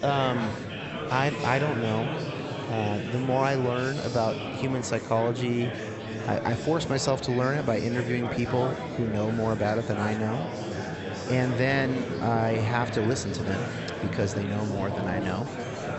um, I, I don't know. Uh, the more I learn about human psychology, I, I force myself to learn it by interviewing people who know more about it than I know. And then I have to listen to them because they know more than I know,